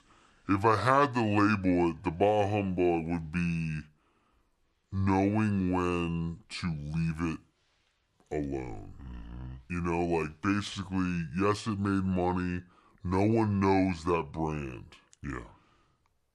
if i had to label it the bar humbug would be knowing when to leave it alone mm-hmm. you know like basically yes it made money no one knows that brand yeah